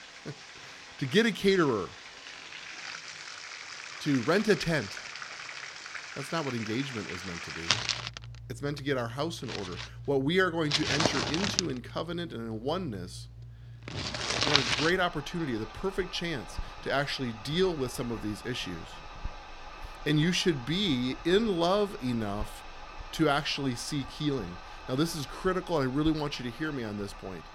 to get a caterer, to rent a tent. That's not what engagement was meant to be. It's meant to get our house in order. What we are going to enter into in covenant and in oneness. What a great opportunity, the perfect chance to actually deal with some of these issues. And you should be in love enough to actually seek healing. Now, this is critical. And I really want you to hear me on this point.